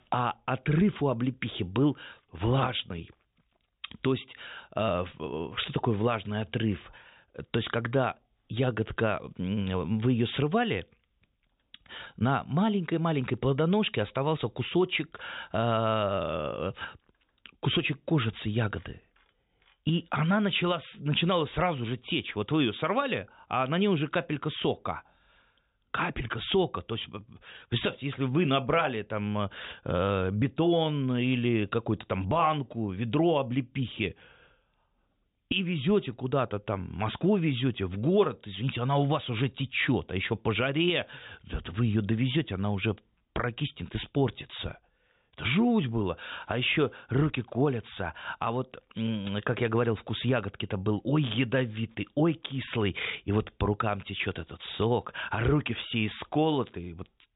а отрыв у облепихи был влажный. То есть что такое влажный отрыв? То есть когда ягодка вы ее срывали? На маленькой-маленькой плодоножке оставался кусочек, кусочек кожицы ягоды. И она начала, начинала сразу же течь. Вот вы ее сорвали, а на ней уже капелька сока. Капелька сока. То есть, представьте, если вы набрали там, бетон или какую-то там банку, ведро облепихи, и везете куда-то там, Москву везете, в город, извините, она у вас уже течет, а еще по жаре, да, вы ее довезете, она уже прокиснет, испортится. Это жуть было, а еще руки колятся, а вот, как я говорил, вкус ягодки-то был ой, ядовитый, ой, кислый, и вот по рукам течет этот сок, а руки все исколоты,